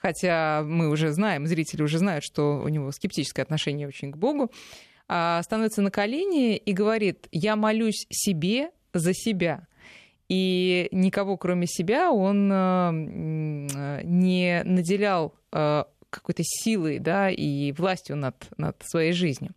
хотя мы уже знаем, зрители уже знают, что у него скептическое отношение очень к Богу, становится на колени и говорит, я молюсь себе за себя. И никого, кроме себя, он не наделял какой-то силой да, и властью над, над своей жизнью.